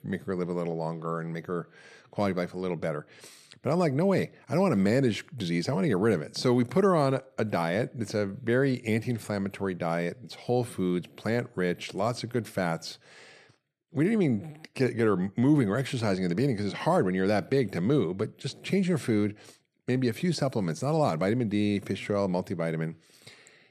make her live a little longer and make her quality of life a little better. But I'm like, no way. I don't want to manage disease. I want to get rid of it. So we put her on a diet. It's a very anti inflammatory diet. It's whole foods, plant rich, lots of good fats. We didn't even get, get her moving or exercising at the beginning because it's hard when you're that big to move. But just change your food, maybe a few supplements, not a lot vitamin D, fish oil, multivitamin.